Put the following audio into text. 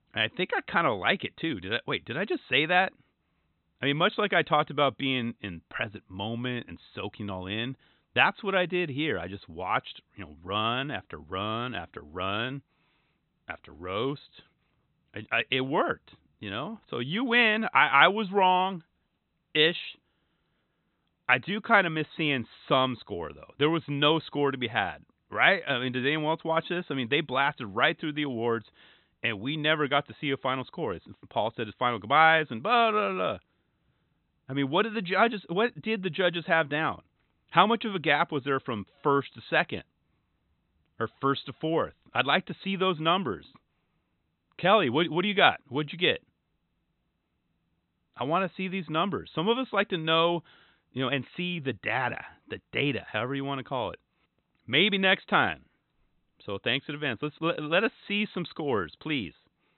and i think i kind of like it too did i wait did i just say that i mean much like i talked about being in present moment and soaking all in that's what i did here i just watched you know run after run after run after roast I, I, it worked you know so you win i, I was wrong ish i do kind of miss seeing some score though there was no score to be had Right, I mean, did anyone else watch this? I mean, they blasted right through the awards, and we never got to see a final score. Paul said his final goodbyes, and blah blah blah. I mean, what did the judges? What did the judges have down? How much of a gap was there from first to second, or first to fourth? I'd like to see those numbers, Kelly. What what do you got? What'd you get? I want to see these numbers. Some of us like to know, you know, and see the data, the data, however you want to call it maybe next time so thanks in advance let's let, let us see some scores please